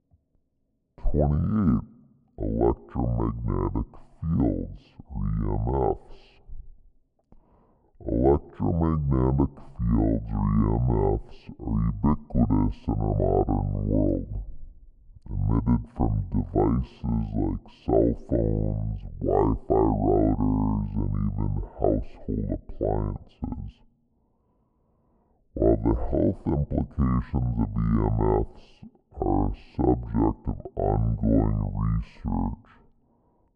28. Electromagnetic fields, or EMFs. Electromagnetic fields, or EMFs, are ubiquitous in our modern world, emitted from devices like cell phones, Wi Fi routers, and even household appliances. While the health implications of EMFs are a subject of ongoing research,